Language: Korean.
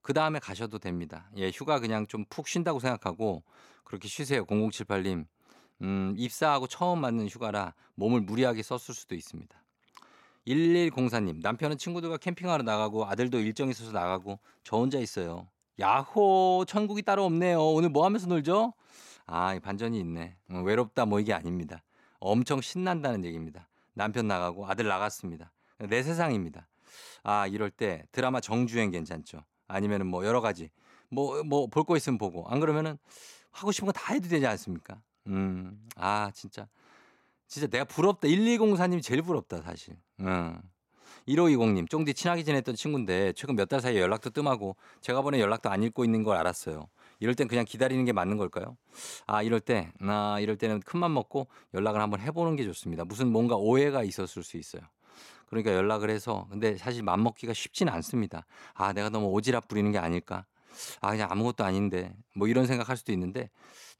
그 다음에 가셔도 됩니다. 예, 휴가 그냥 좀푹 쉰다고 생각하고, 그렇게 쉬세요, 0078님. 음, 입사하고 처음 맞는 휴가라, 몸을 무리하게 썼을 수도 있습니다. 1104님, 남편은 친구들과 캠핑하러 나가고, 아들도 일정이 있어서 나가고, 저 혼자 있어요. 야호, 천국이 따로 없네요. 오늘 뭐 하면서 놀죠? 아, 반전이 있네. 외롭다, 뭐 이게 아닙니다. 엄청 신난다는 얘기입니다. 남편 나가고 아들 나갔습니다. 내 세상입니다. 아, 이럴 때 드라마 정주행 괜찮죠. 아니면 은뭐 여러 가지. 뭐, 뭐, 볼거 있으면 보고. 안 그러면은 하고 싶은 거다 해도 되지 않습니까? 음, 아, 진짜. 진짜 내가 부럽다. 1 2 0사님이 제일 부럽다, 사실. 음. 1520님, 좀디 친하게 지냈던 친구인데, 최근 몇달 사이에 연락도 뜸하고, 제가 보낸 연락도 안 읽고 있는 걸 알았어요. 이럴 땐 그냥 기다리는 게 맞는 걸까요? 아, 이럴 때, 나 아, 이럴 때는 큰맘 먹고 연락을 한번 해보는 게 좋습니다. 무슨 뭔가 오해가 있었을 수 있어요. 그러니까 연락을 해서, 근데 사실 맘 먹기가 쉽지는 않습니다. 아, 내가 너무 오지랖 부리는 게 아닐까? 아, 그냥 아무것도 아닌데. 뭐 이런 생각 할 수도 있는데,